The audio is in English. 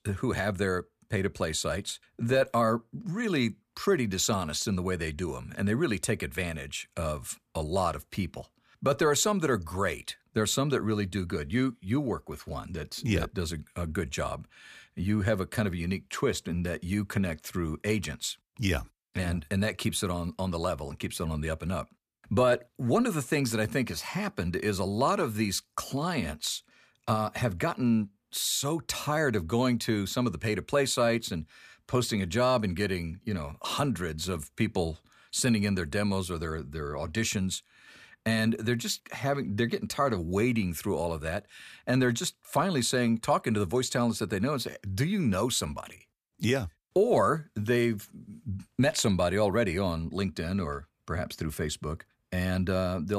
who have their pay to play sites that are really pretty dishonest in the way they do them, and they really take advantage of a lot of people. But there are some that are great. There are some that really do good. You, you work with one that's, yeah. that does a, a good job. You have a kind of a unique twist in that you connect through agents. Yeah. And, and that keeps it on, on the level and keeps it on the up and up. But one of the things that I think has happened is a lot of these clients uh, have gotten so tired of going to some of the pay to play sites and posting a job and getting, you know, hundreds of people sending in their demos or their, their auditions. And they're just having, they're getting tired of wading through all of that. And they're just finally saying, talking to the voice talents that they know and say, do you know somebody? Yeah. Or they've met somebody already on LinkedIn or perhaps through Facebook, and uh,